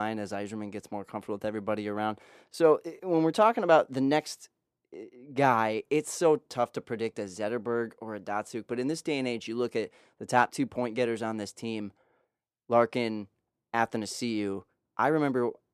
as Eiserman gets more comfortable with everybody around. So, when we're talking about the next guy, it's so tough to predict a Zetterberg or a Datsuk. But in this day and age, you look at the top two point getters on this team Larkin, Athanasiu. I remember,